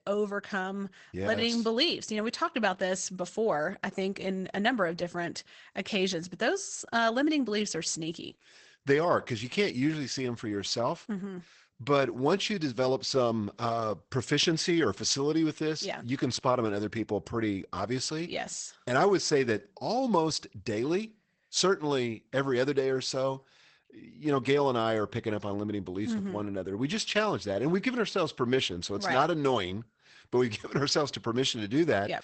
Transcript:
overcome yes. limiting beliefs. You know, we talked about this before. I think in a number of different occasions, but those uh, limiting beliefs are sneaky. They are because you can't usually see them for yourself. Mm-hmm. But once you develop some uh, proficiency or facility with this, yeah. you can spot them in other people pretty obviously. Yes, and I would say that almost daily, certainly every other day or so, you know, Gail and I are picking up on limiting beliefs mm-hmm. with one another. We just challenge that, and we've given ourselves permission, so it's right. not annoying. But we've given ourselves to permission to do that